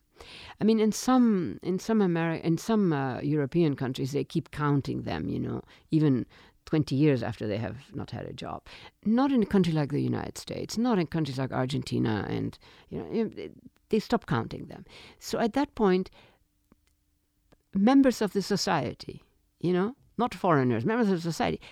i mean in some in some Ameri- in some uh, european countries they keep counting them you know even 20 years after they have not had a job not in a country like the united states not in countries like argentina and you know it, it, they stop counting them so at that point members of the society you know not foreigners members of the society